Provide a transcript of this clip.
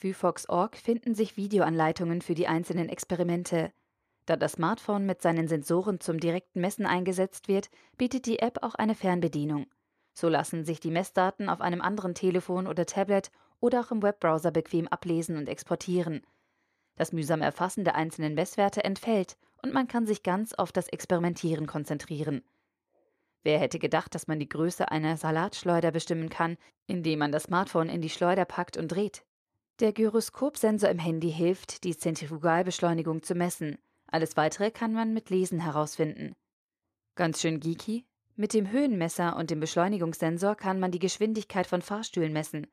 finden sich Videoanleitungen für die einzelnen Experimente. Da das Smartphone mit seinen Sensoren zum direkten Messen eingesetzt wird, bietet die App auch eine Fernbedienung. So lassen sich die Messdaten auf einem anderen Telefon oder Tablet oder auch im Webbrowser bequem ablesen und exportieren. Das mühsam Erfassen der einzelnen Messwerte entfällt und man kann sich ganz auf das Experimentieren konzentrieren. Wer hätte gedacht, dass man die Größe einer Salatschleuder bestimmen kann, indem man das Smartphone in die Schleuder packt und dreht? Der Gyroskopsensor im Handy hilft, die Zentrifugalbeschleunigung zu messen. Alles Weitere kann man mit Lesen herausfinden. Ganz schön geeky: Mit dem Höhenmesser und dem Beschleunigungssensor kann man die Geschwindigkeit von Fahrstühlen messen.